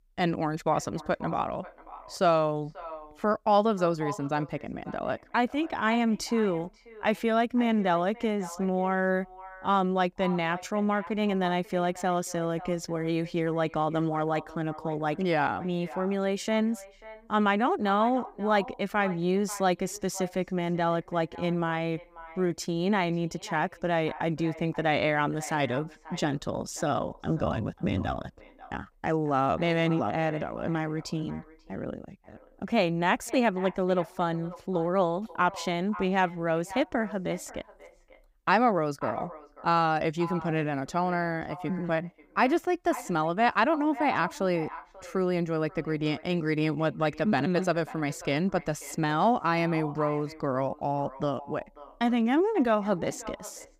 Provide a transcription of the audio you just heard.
and orange blossoms put in a bottle. So, for all of those reasons, I'm picking mandelic. I think I am too. I feel like mandelic is more um like the natural marketing and then I feel like salicylic is where you hear like all the more like clinical like yeah. me formulations. Um I don't know like if I've used like a specific mandelic like in my routine. I need to check, but I I do think that I err on the side of gentle, so I'm going with mandelic. Yeah. I love maybe I need love to add it mandelic. in my routine i really like it okay next we have like a little fun floral option we have rose hip or hibiscus i'm a rose girl uh, if you can put it in a toner if you can mm-hmm. put it. i just like the smell of it i don't know if i actually truly enjoy like the ingredient ingredient what like the mm-hmm. benefits of it for my skin but the smell i am a rose girl all the way i think i'm gonna go hibiscus